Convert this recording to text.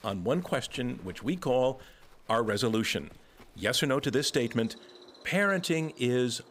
on one question, which we call our resolution. Yes or no to this statement, parenting is